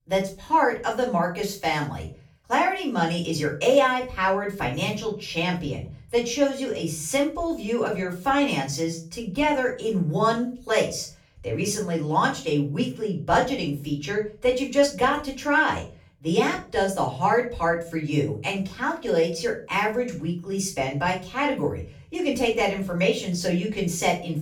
that's part of the Marcus family. Clarity Money is your AI powered financial champion that shows you a simple view of your finances together in one place. They recently launched a weekly budgeting feature that you've just got to try. The app does the hard part for you and calculates your average weekly spend by category. You can take that information so you can set